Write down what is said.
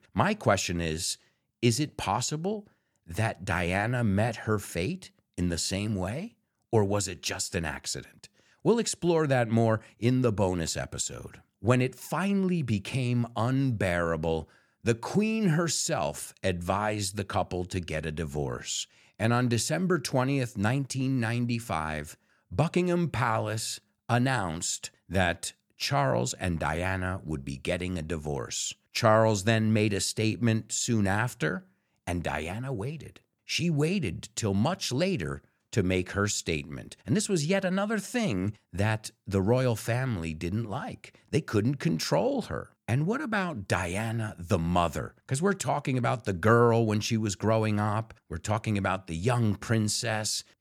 My question is, is it possible that Diana met her fate in the same way or was it just an accident? We'll explore that more in the bonus episode. When it finally became unbearable, the Queen herself advised the couple to get a divorce. And on December 20th, 1995, Buckingham Palace announced that Charles and Diana would be getting a divorce. Charles then made a statement soon after, and Diana waited. She waited till much later. To make her statement. And this was yet another thing that the royal family didn't like. They couldn't control her. And what about Diana, the mother? Because we're talking about the girl when she was growing up, we're talking about the young princess.